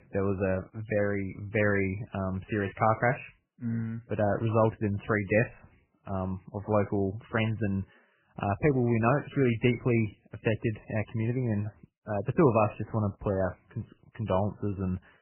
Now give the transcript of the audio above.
there was a very, very um, serious car crash, mm. but uh, resulted in three deaths um, of local friends and uh, people we know. It's really deeply affected our community, and uh, the two of us just want to put our condolences and.